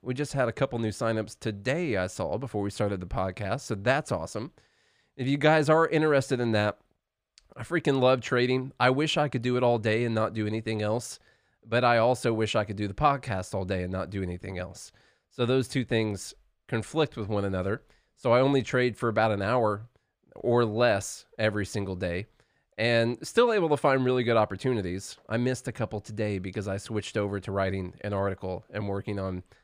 We just had a couple new signups today, I saw before we started the podcast. So that's awesome. If you guys are interested in that, I freaking love trading. I wish I could do it all day and not do anything else, but I also wish I could do the podcast all day and not do anything else. So those two things conflict with one another. So I only trade for about an hour. Or less every single day. and still able to find really good opportunities, I missed a couple today because I switched over to writing an article and working on